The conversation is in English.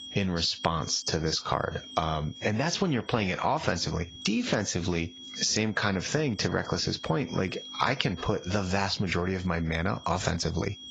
in response to this card. Um, and that's when you're playing it offensively. Defensively, same kind of thing to reckless's point like i can put the vast majority of my mana offensively